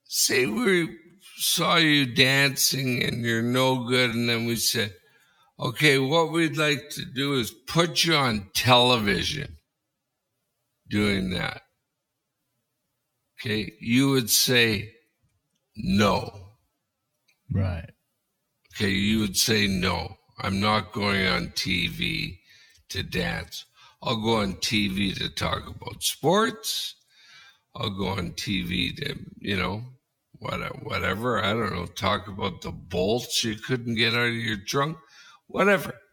say we saw you dancing and you're no good and then we said okay what we'd like to do is put you on television doing that okay you would say no right okay you would say no i'm not going on tv to dance i'll go on tv to talk about sports i'll go on tv to you know whatever i don't know talk about the bolts you couldn't get out of your trunk whatever